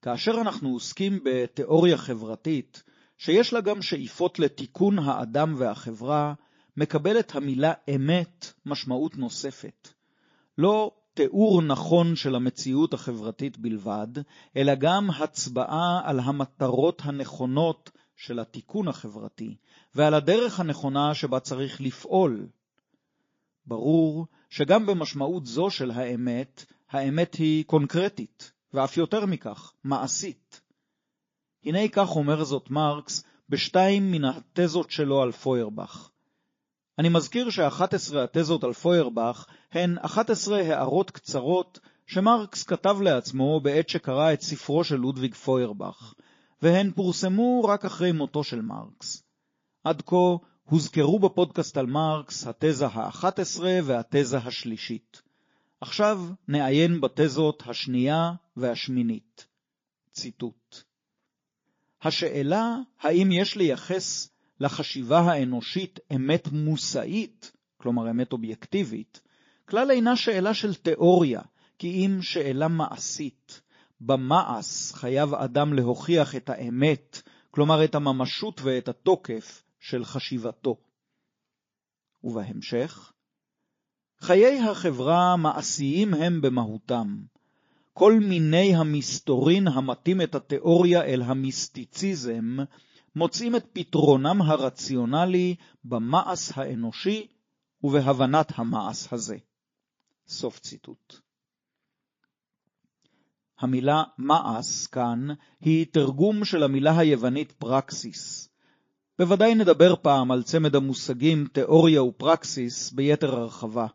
כאשר אנחנו עוסקים בתיאוריה חברתית שיש לה גם שאיפות לתיקון האדם והחברה, מקבלת המילה אמת משמעות נוספת. לא תיאור נכון של המציאות החברתית בלבד, אלא גם הצבעה על המטרות הנכונות של התיקון החברתי ועל הדרך הנכונה שבה צריך לפעול. ברור שגם במשמעות זו של האמת, האמת היא קונקרטית ואף יותר מכך, מעשית. הנה כך אומר זאת מרקס בשתיים מן התזות שלו על פוירבך. אני מזכיר שאחת עשרה התזות על פוירבך הן 11 הערות קצרות שמרקס כתב לעצמו בעת שקרא את ספרו של לודוויג פוירבך, והן פורסמו רק אחרי מותו של מרקס. עד כה הוזכרו בפודקאסט על מרקס התזה ה-11 והתזה השלישית. עכשיו נעיין בתזות השנייה והשמינית. ציטוט. השאלה האם יש לייחס לחשיבה האנושית אמת מושאית, כלומר אמת אובייקטיבית, כלל אינה שאלה של תיאוריה, כי אם שאלה מעשית. במעש חייב אדם להוכיח את האמת, כלומר את הממשות ואת התוקף של חשיבתו. ובהמשך, חיי החברה מעשיים הם במהותם. כל מיני המסתורין המטים את התיאוריה אל המיסטיציזם, מוצאים את פתרונם הרציונלי במעש האנושי ובהבנת המעש הזה. סוף ציטוט. המילה מעש כאן היא תרגום של המילה היוונית פרקסיס. בוודאי נדבר פעם על צמד המושגים תיאוריה ופרקסיס ביתר הרחבה.